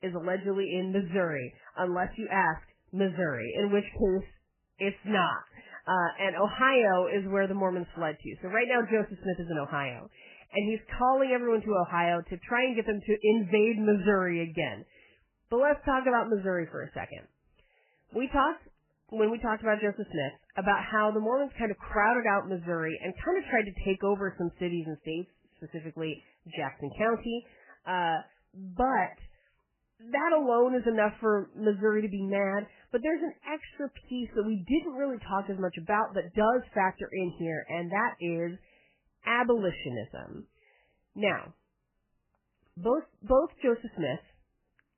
is allegedly in Missouri, unless you ask Missouri, in which case, it's not. Uh, and Ohio is where the Mormons fled to. So right now, Joseph Smith is in Ohio and he's calling everyone to Ohio to try and get them to invade Missouri again. But let's talk about Missouri for a second. We talked, when we talked about Joseph Smith, about how the Mormons kind of crowded out Missouri and kind of tried to take over some cities and states, specifically Jackson County. Uh, but that alone is enough for missouri to be mad but there's an extra piece that we didn't really talk as much about that does factor in here and that is abolitionism now both, both joseph smith